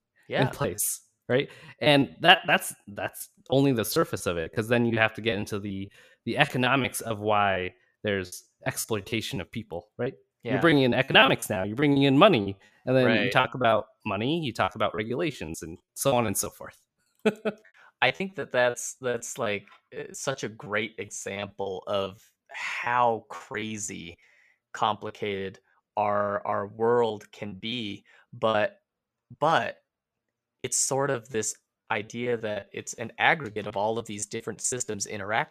yeah. in place right and that that's that's only the surface of it cuz then you have to get into the the economics of why there's exploitation of people right yeah. you're bringing in economics now you're bringing in money and then right. you talk about money you talk about regulations and so on and so forth i think that that's that's like such a great example of how crazy complicated our our world can be but but it's sort of this idea that it's an aggregate of all of these different systems